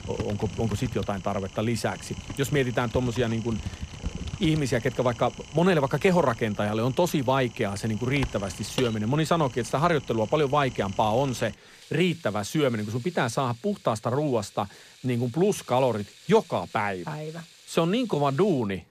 onko, onko sitten jotain tarvetta lisäksi. Jos mietitään tuommoisia niinku ihmisiä, ketkä vaikka monelle vaikka kehorakentajalle on tosi vaikeaa se niinku riittävästi syöminen. Moni sanoo, että sitä harjoittelua paljon vaikeampaa on se riittävä syöminen, kun sun pitää saada puhtaasta ruoasta niinku plus kalorit joka päivä. Aivä. Se on niin kova duuni